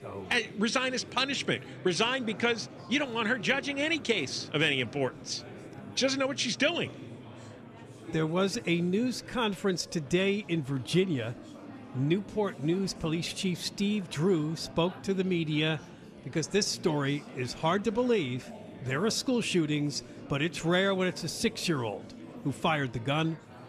I, resign as punishment. Resign because you don't want her judging any case of any importance. She doesn't know what she's doing. There was a news conference today in Virginia. Newport News Police Chief Steve Drew spoke to the media. Because this story is hard to believe. There are school shootings, but it's rare when it's a six year old who fired the gun.